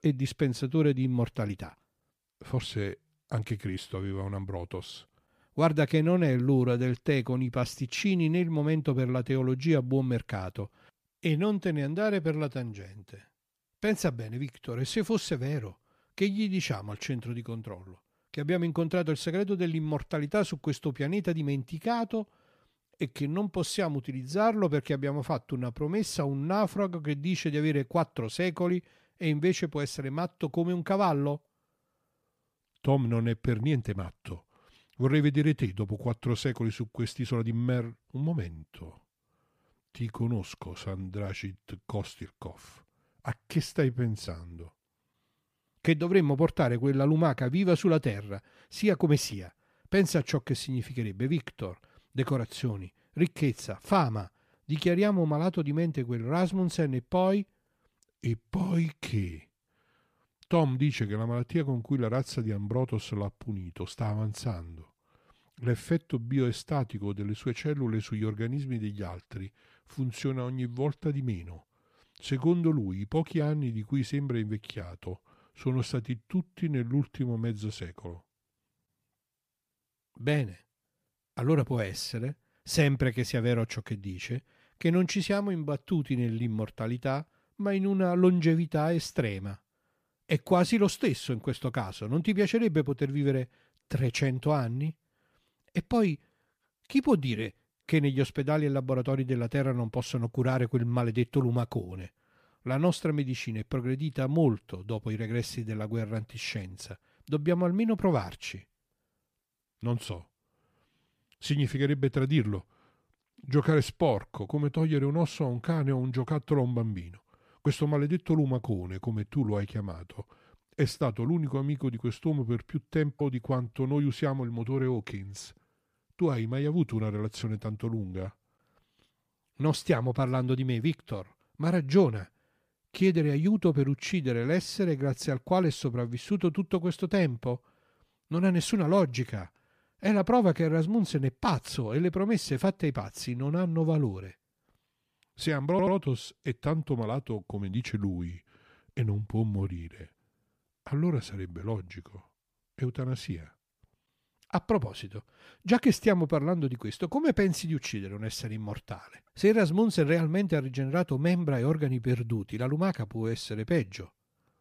e dispensatore di immortalità. Forse anche Cristo aveva un ambrotos. Guarda che non è l'ora del tè con i pasticcini né il momento per la teologia a buon mercato e non te ne andare per la tangente. Pensa bene, Victor, e se fosse vero, che gli diciamo al centro di controllo? Che abbiamo incontrato il segreto dell'immortalità su questo pianeta dimenticato e che non possiamo utilizzarlo perché abbiamo fatto una promessa a un naufrago che dice di avere quattro secoli e invece può essere matto come un cavallo? Tom non è per niente matto. Vorrei vedere te dopo quattro secoli su quest'isola di mer. Un momento. Ti conosco, Sandracit Kostirkov. A che stai pensando? Che dovremmo portare quella lumaca viva sulla Terra, sia come sia. Pensa a ciò che significherebbe. Victor, decorazioni, ricchezza, fama. Dichiariamo malato di mente quel Rasmussen e poi... E poi che? Tom dice che la malattia con cui la razza di Ambrotos l'ha punito sta avanzando. L'effetto bioestatico delle sue cellule sugli organismi degli altri funziona ogni volta di meno. Secondo lui, i pochi anni di cui sembra invecchiato sono stati tutti nell'ultimo mezzo secolo. Bene, allora può essere, sempre che sia vero ciò che dice, che non ci siamo imbattuti nell'immortalità, ma in una longevità estrema. È quasi lo stesso in questo caso. Non ti piacerebbe poter vivere 300 anni? E poi, chi può dire? Che negli ospedali e laboratori della terra non possono curare quel maledetto lumacone? La nostra medicina è progredita molto dopo i regressi della guerra antiscienza. Dobbiamo almeno provarci. Non so. Significherebbe tradirlo. Giocare sporco, come togliere un osso a un cane o un giocattolo a un bambino. Questo maledetto lumacone, come tu lo hai chiamato, è stato l'unico amico di quest'uomo per più tempo di quanto noi usiamo il motore Hawkins. Tu hai mai avuto una relazione tanto lunga? Non stiamo parlando di me, Victor, ma ragiona. Chiedere aiuto per uccidere l'essere grazie al quale è sopravvissuto tutto questo tempo. Non ha nessuna logica. È la prova che Rasmunsen è pazzo e le promesse fatte ai pazzi non hanno valore. Se Ambrotos è tanto malato come dice lui e non può morire, allora sarebbe logico. Eutanasia. A proposito, già che stiamo parlando di questo, come pensi di uccidere un essere immortale? Se Erasmus realmente ha rigenerato membra e organi perduti, la lumaca può essere peggio.